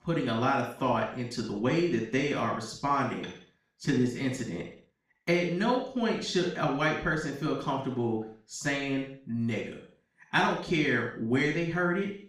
putting a lot of thought into the way that they are responding to this incident at no point should a white person feel comfortable saying Nigger. i don't care where they heard it